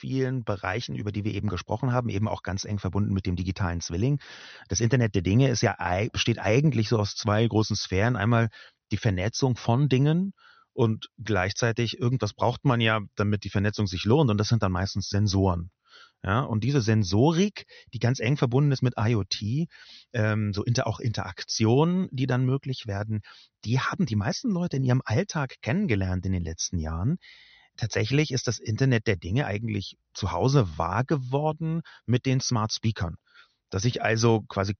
Bereichen, über die wir eben gesprochen haben, eben auch ganz eng verbunden mit dem digitalen Zwilling. Das Internet der Dinge ist ja besteht eigentlich so aus zwei großen Sphären, einmal die Vernetzung von Dingen und gleichzeitig irgendwas braucht man ja, damit die Vernetzung sich lohnt. Und das sind dann meistens Sensoren. Ja, und diese Sensorik, die ganz eng verbunden ist mit IoT, ähm, so inter, auch Interaktionen, die dann möglich werden, die haben die meisten Leute in ihrem Alltag kennengelernt in den letzten Jahren. Tatsächlich ist das Internet der Dinge eigentlich zu Hause wahr geworden mit den Smart Speakern, dass ich also quasi